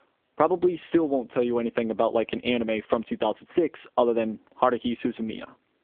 probably still won't tell you anything about like an anime from 2006 other than haruki Susumiya.